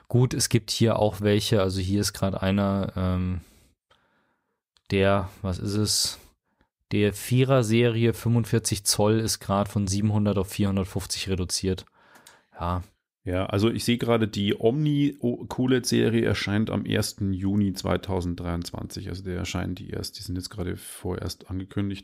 Gut, es gibt hier auch welche. Also hier ist gerade einer, ähm, der, was ist es? Der Vierer Serie 45 Zoll ist gerade von 700 auf 450 reduziert. Ja. Ja, also ich sehe gerade, die omni coole serie erscheint am 1. Juni 2023. Also der erscheint die erst, die sind jetzt gerade vorerst